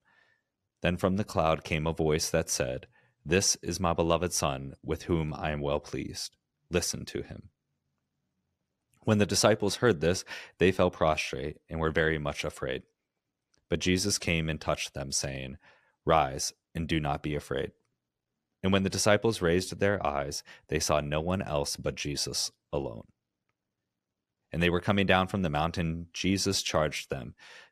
Then from the cloud came a voice that said, This is my beloved Son, with whom I am well pleased. Listen to him. When the disciples heard this, they fell prostrate and were very much afraid. But Jesus came and touched them, saying, Rise and do not be afraid. And when the disciples raised their eyes, they saw no one else but Jesus alone. And they were coming down from the mountain, Jesus charged them,